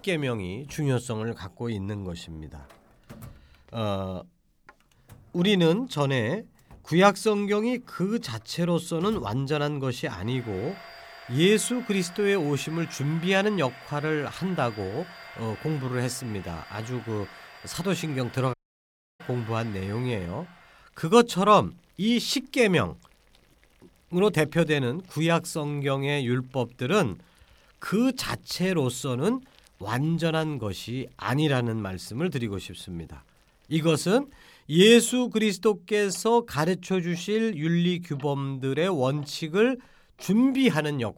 중요성을 갖고 있는 것입니다. 어, 우리는 전에 구약 성경이 그 자체로서는 완전한 것이 아니고 예수 그리스도의 오심을 준비하는 역할을 한다고 어, 공부를 했습니다. 아주 그 사도신경 들어가기 공부한 내용이에요. 그것처럼 이 십계명으로 대표되는 구약 성경의 율법들은 그 자체로서는 완전한 것이 아니라는 말씀을 드리고 싶습니다. 이것은 예수 그리스도께서 가르쳐 주실 윤리 규범들의 원칙을 준비하는